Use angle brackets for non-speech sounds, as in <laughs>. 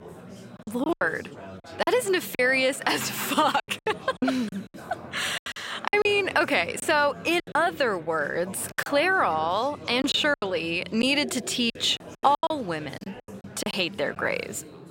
lord that is nefarious as fuck. <laughs> <laughs> I mean, okay, so in other words, Clairol and Shirley needed to teach all women to hate their grays.